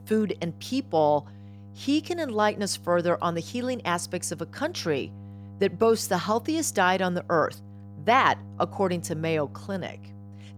food and people he can enlighten us further on the healing aspects of a country that boasts the healthiest diet on the earth. That, according to Mayo Clinic.